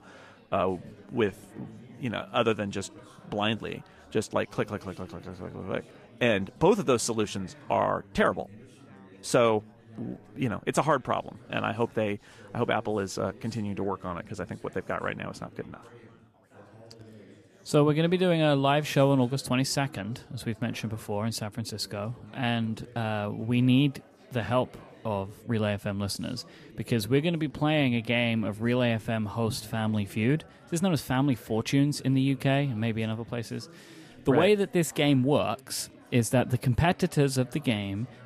uh, with you know other than just blindly just like click click click click click click click. click. And both of those solutions are terrible. So, you know, it's a hard problem. And I hope they, I hope Apple is uh, continuing to work on it because I think what they've got right now is not good enough. So, we're going to be doing a live show on August 22nd, as we've mentioned before, in San Francisco. And uh, we need the help of Relay FM listeners because we're going to be playing a game of Relay FM host family feud. This is known as Family Fortunes in the UK and maybe in other places. The way that this game works is that the competitors of the game